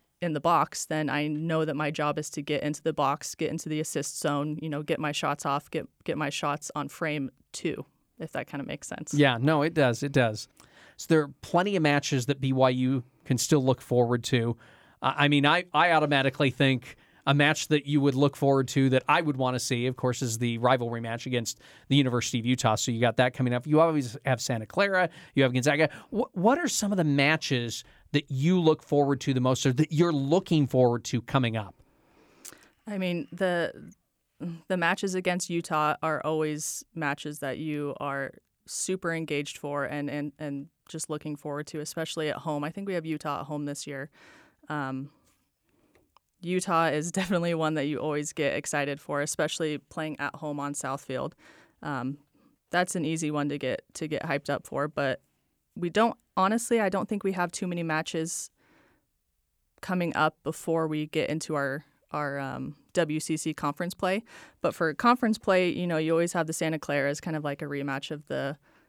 in the box, then I know that my job is to get into the box, get into the assist zone, you know, get my shots off, get get my shots on frame two, if that kind of makes sense. Yeah, no, it does. It does. So there are plenty of matches that BYU can still look forward to. I mean I, I automatically think a match that you would look forward to that I would want to see, of course, is the rivalry match against the University of Utah. So you got that coming up. You always have Santa Clara, you have Gonzaga. Wh- what are some of the matches that you look forward to the most or that you're looking forward to coming up? I mean, the the matches against Utah are always matches that you are super engaged for and and, and just looking forward to, especially at home. I think we have Utah at home this year. Um, Utah is definitely one that you always get excited for, especially playing at home on Southfield. Um, that's an easy one to get to get hyped up for, but we don't honestly, I don't think we have too many matches coming up before we get into our our um, WCC conference play. But for conference play, you know, you always have the Santa Clara as kind of like a rematch of the,